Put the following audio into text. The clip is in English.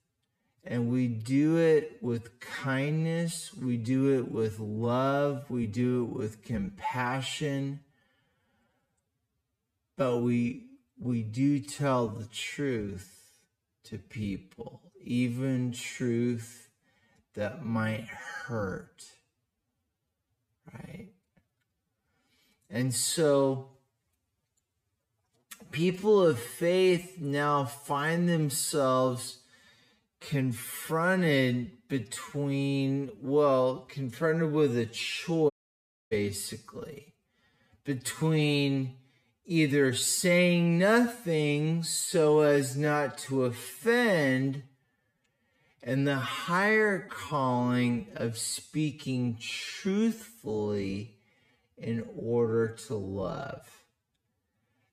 And we do it with kindness, we do it with love, we do it with compassion, but we, we do tell the truth to people, even truth that might hurt, right? And so people of faith now find themselves confronted between, well, confronted with a choice basically, between either saying nothing so as not to offend and the higher calling of speaking truthfully in order to love